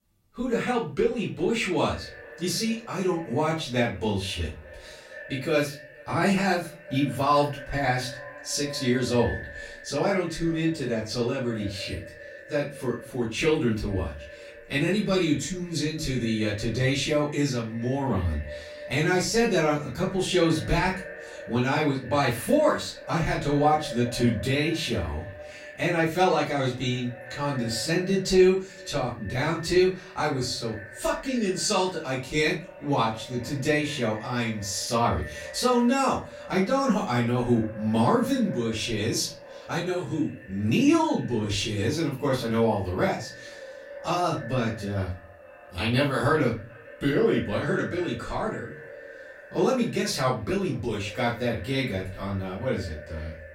who the hell Billy Bush was. You see, I don't watch that bullshit because I have evolved past six years old. So I don't tune into that celebrity shit that for for children to watch. And anybody who tunes into the uh, Today Show is a moron. And I said that a couple shows back when I was by force I had to watch the Today Show, and I felt like I was being Condescended to, talked down to. I was so fucking insulted. I can't watch the Today Show. I'm sorry. So no, I don't. Ho- I know who Marvin Bush is. I know who Neil Bush is, and of course I know all the rest. uh but uh, I never heard of Billy Bush. I heard of Billy Carter. Well, let me guess. How Billy Bush got that gig at, on uh, what is it?